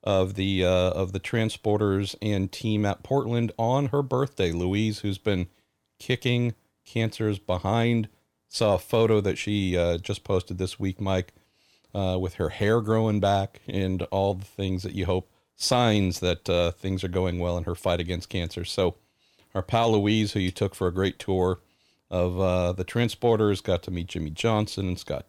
of the uh, of the transporters and team at Portland on her birthday. Louise, who's been Kicking cancers behind. Saw a photo that she uh, just posted this week, Mike, uh, with her hair growing back and all the things that you hope, signs that uh, things are going well in her fight against cancer. So, our pal Louise, who you took for a great tour of uh, the transporters, got to meet Jimmy Johnson and Scott